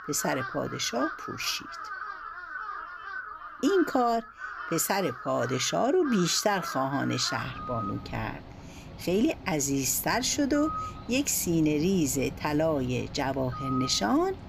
پسر پادشاه پوشید این کار پسر پادشاه رو بیشتر خواهان شهر بانو کرد خیلی عزیزتر شد و یک سینه ریز طلای جواهر نشان